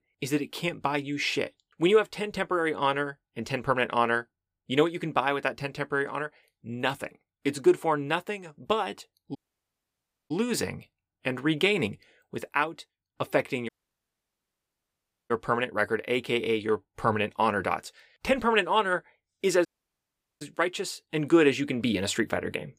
is that it can't buy you shit. When you have 10 temporary honor and 10 permanent honor, you know what you can buy with that 10 temporary honor? Nothing. It's good for nothing but losing and regaining without affecting your permanent record, aka your permanent honor dots. 10 permanent honor is as righteous and good as you can be in a Street Fighter game,